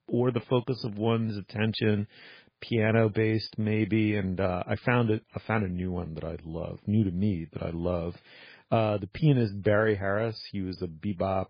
or the focus of one's attention Piano based, maybe, and uh, I found it. I found a new one that I love, new to me that I love. Uh, the pianist Barry Harris, he was a bebop